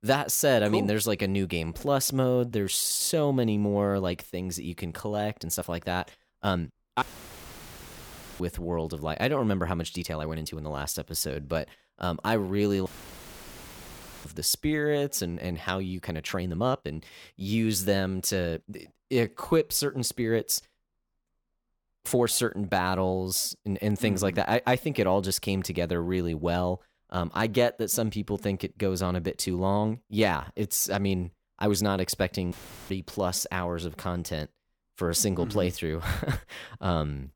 that said i mean Ooh. there's like a new game plus mode there's so many more like things that you can collect and stuff like that um with world of light i don't remember how much detail i went into in the last episode but um, I really like of the spirits and, and how you kind of train them up and use them to equip certain spirits for certain battles and, and things mm. like that. I, I think it all just came together really well. Um, I get that some people think it goes on a bit too long. Yeah, it's, I mean, I was not expecting 30 plus hours of content for a single mm-hmm. playthrough. um,